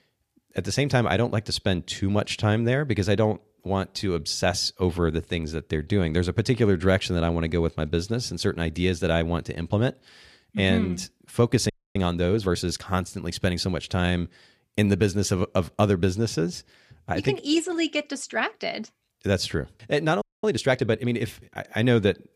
At the same time, I don't like to spend too much time there because I don't want to obsess over the things that they're doing. There's a particular direction that I want to go with my business and certain ideas that I want to implement. Mm-hmm. And focusing on those versus constantly spending so much time in the business of, of other businesses, you I can think, easily get distracted. That's true. It not only distracted, but I mean, if I, I know that,